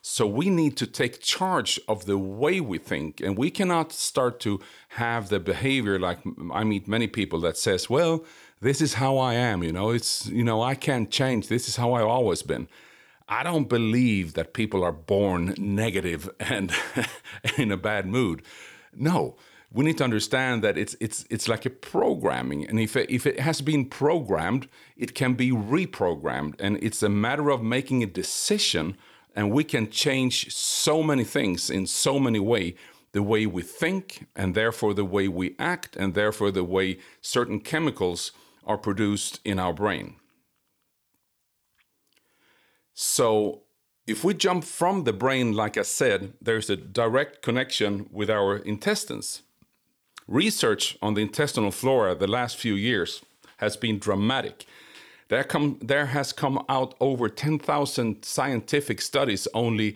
so we need to take charge of the way we think, and we cannot start to have the behavior like I meet many people that says, "Well, this is how I am." You know, it's you know I can't change. This is how I've always been. I don't believe that people are born negative and in a bad mood. No, we need to understand that it's it's it's like a programming, and if it, if it has been programmed, it can be reprogrammed, and it's a matter of making a decision. And we can change so many things in so many ways the way we think, and therefore the way we act, and therefore the way certain chemicals are produced in our brain. So, if we jump from the brain, like I said, there's a direct connection with our intestines. Research on the intestinal flora the last few years has been dramatic. There come there has come out over ten thousand scientific studies only